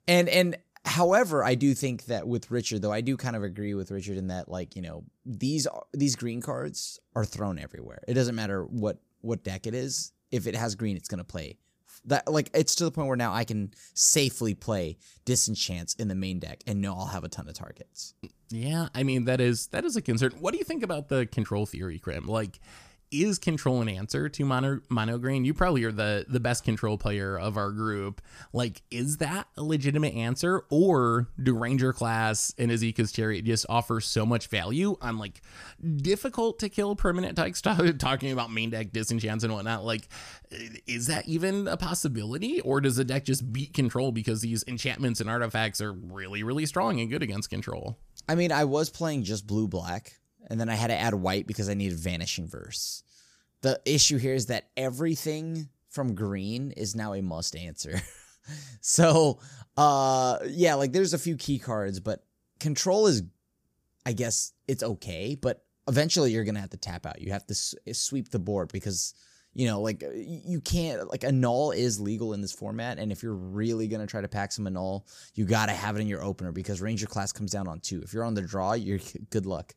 and and however I do think that with Richard though. I do kind of agree with Richard in that like, you know, these are, these green cards are thrown everywhere. It doesn't matter what what deck it is. If it has green, it's going to play that like it's to the point where now i can safely play disenchant in the main deck and know i'll have a ton of targets yeah i mean that is that is a concern what do you think about the control theory crim like is control an answer to mono mono green? You probably are the, the best control player of our group. Like, is that a legitimate answer, or do ranger class and Azika's chariot just offer so much value on like difficult to kill permanent types? Talking about main deck disenchants and whatnot, like, is that even a possibility, or does the deck just beat control because these enchantments and artifacts are really, really strong and good against control? I mean, I was playing just blue black and then i had to add white because i needed vanishing verse the issue here is that everything from green is now a must answer so uh yeah like there's a few key cards but control is i guess it's okay but eventually you're gonna have to tap out you have to s- sweep the board because you know, like, you can't, like, a null is legal in this format. And if you're really gonna try to pack some a null, you gotta have it in your opener because ranger class comes down on two. If you're on the draw, you're good luck.